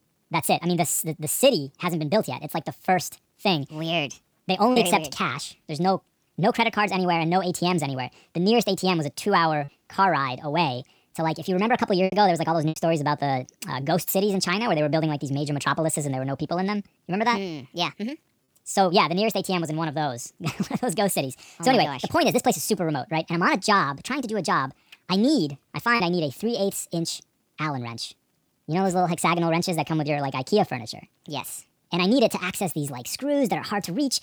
that's it i mean this, the the city hasn't been built yet it's like the first thing weird they only Very accept weird. cash there's no no credit cards anywhere and no atm's anywhere the nearest atm was a 2 hour car ride away so, Like if you remember a couple of years ago, there was like all those news stories about the uh, ghost cities in China, where they were building like these major metropolises and there were no people in them. You remember that? Mm, yeah. Mm-hmm. So yeah, the nearest ATM was in one of those, one of those ghost cities. Oh so anyway, gosh. the point is this place is super remote, right? And I'm on a job trying to do a job. I need, I find, I need a three-eighths inch Allen wrench. You know those little hexagonal wrenches that come with your like IKEA furniture? Yes. And I need it to access these like screws that are hard to reach.